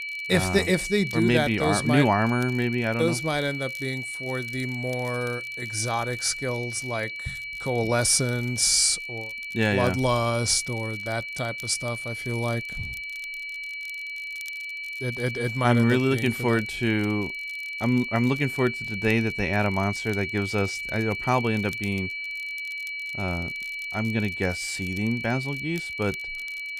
If they if they do um, maybe that, ar- might, new armor maybe I don't those know. Those might end up being for the more exotic skills like coalescence or yeah, bloodlust yeah. or that type of stuff. I feel like. It it, it might. I'm really looking forward for to, I'm I'm looking forward to the day that they add a monster that gives us. It'll probably end up being. Uh, I'm gonna guess seething Basil geese but